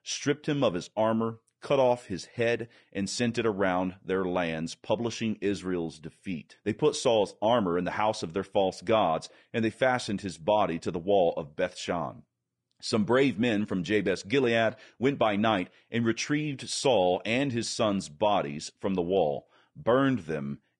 stripped him of his armor cut off his head and sent it around their lands publishing israel's defeat they put saul's armor in the house of their false gods and they fastened his body to the wall of bethshan some brave men from Jabesh Gilead went by night and retrieved Saul and his sons' bodies from the wall, burned them,